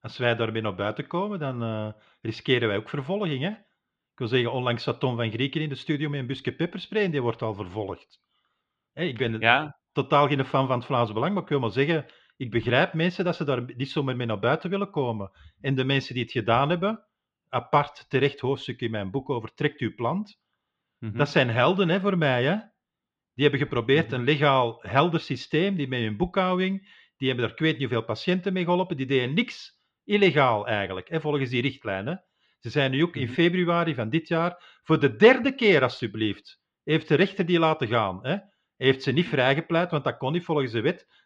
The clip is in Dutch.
Als wij daarmee naar buiten komen, dan uh, riskeren wij ook vervolging, hè. Ik wil zeggen, onlangs zat Tom van Grieken in de studio met een busje pepperspray en die wordt al vervolgd. Hey, ik ben ja. totaal geen fan van het Vlaams Belang, maar ik wil maar zeggen, ik begrijp mensen dat ze daar niet zomaar mee naar buiten willen komen. En de mensen die het gedaan hebben, apart, terecht, hoofdstuk in mijn boek over, trekt uw plant, mm-hmm. dat zijn helden, hè, voor mij, hè? Die hebben geprobeerd mm-hmm. een legaal helder systeem, die met hun boekhouding, die hebben daar, ik weet niet hoeveel patiënten mee geholpen, die deden niks... Illegaal eigenlijk, hè, volgens die richtlijnen. Ze zijn nu ook in februari van dit jaar, voor de derde keer alsjeblieft, heeft de rechter die laten gaan. Hè? Heeft ze niet vrijgepleit, want dat kon niet volgens de wet,